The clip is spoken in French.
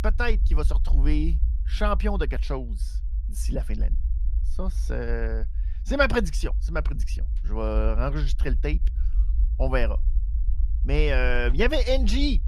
Peut-être qu'il va se retrouver champion de quelque chose d'ici la fin de l'année. Ça c'est, euh, c'est ma prédiction, c'est ma prédiction. Je vais enregistrer le tape, on verra. Mais il euh, y avait